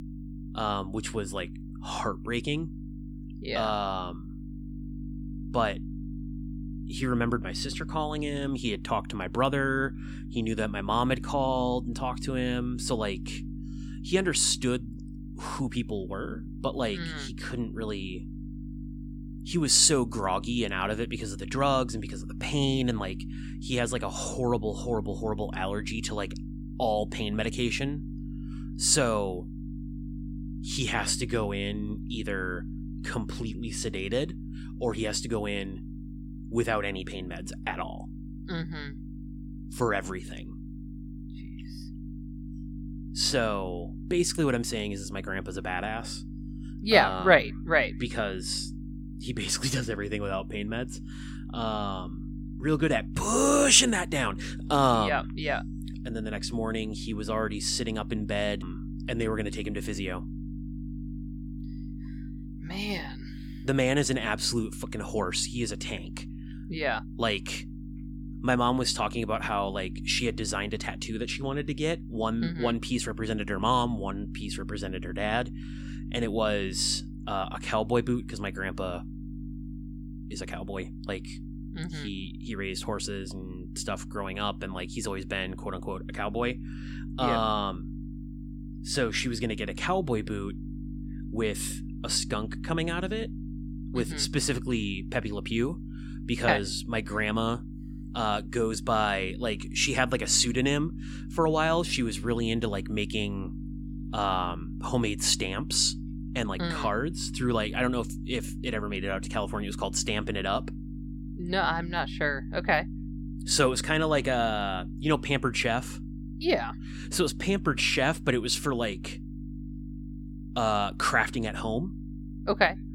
um, which was like heartbreaking, yeah. Um, but he remembered my sister calling him he had talked to my brother he knew that my mom had called and talked to him so like he understood who people were but like mm. he couldn't really he was so groggy and out of it because of the drugs and because of the pain and like he has like a horrible horrible horrible allergy to like all pain medication so he has to go in either completely sedated or he has to go in Without any pain meds at all. hmm. For everything. Jeez. So basically, what I'm saying is, is my grandpa's a badass. Yeah, um, right, right. Because he basically does everything without pain meds. Um, Real good at pushing that down. Um, yeah, yeah. And then the next morning, he was already sitting up in bed and they were going to take him to physio. Man. The man is an absolute fucking horse. He is a tank. Yeah, like my mom was talking about how like she had designed a tattoo that she wanted to get one mm-hmm. one piece represented her mom, one piece represented her dad. And it was uh, a cowboy boot because my grandpa is a cowboy like mm-hmm. he he raised horses and stuff growing up and like he's always been, quote unquote, a cowboy. Yeah. Um So she was going to get a cowboy boot with a skunk coming out of it with mm-hmm. specifically Pepe Le Pew because okay. my grandma uh goes by like she had like a pseudonym for a while she was really into like making um homemade stamps and like mm. cards through like i don't know if if it ever made it out to california it was called stampin it up no i'm not sure okay so it was kind of like a you know pampered chef yeah so it was pampered chef but it was for like uh crafting at home okay